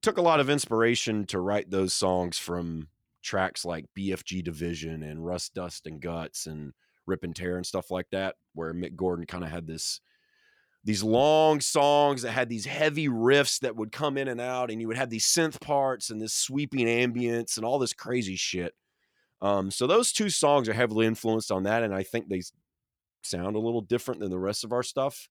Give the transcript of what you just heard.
took a lot of inspiration to write those songs from tracks like BFG Division and Rust Dust and Guts and Rip and Tear and stuff like that, where Mick Gordon kind of had this these long songs that had these heavy riffs that would come in and out, and you would have these synth parts and this sweeping ambience and all this crazy shit. Um, so those two songs are heavily influenced on that, and I think they. Sound a little different than the rest of our stuff.